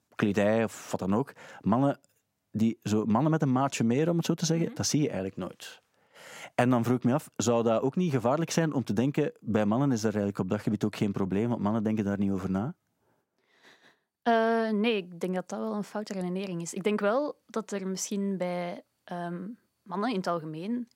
kledij of wat dan ook, mannen. Die zo, mannen met een maatje meer, om het zo te zeggen, mm-hmm. dat zie je eigenlijk nooit. En dan vroeg ik me af: zou dat ook niet gevaarlijk zijn om te denken. bij mannen is daar op dat gebied ook geen probleem, want mannen denken daar niet over na? Uh, nee, ik denk dat dat wel een foute redenering is. Ik denk wel dat er misschien bij um, mannen in het algemeen